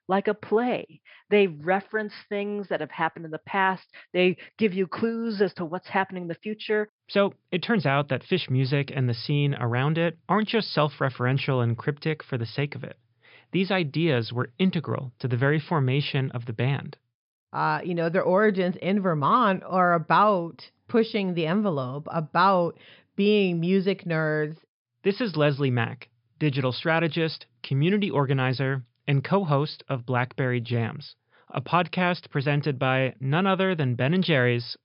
like a play. They reference things that have happened in the past, they give you clues as to what's happening in the future. So it turns out that fish music and the scene around it aren't just self referential and cryptic for the sake of it. These ideas were integral to the very formation of the band. Uh, you know, their origins in Vermont are about pushing the envelope about being music nerds. this is leslie mack digital strategist community organizer and co-host of blackberry jams a podcast presented by none other than ben and jerry's